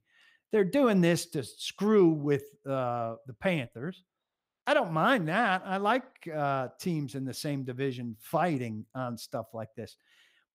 They're doing this to screw with uh, the Panthers. I don't mind that. I like uh, teams in the same division fighting on stuff like this.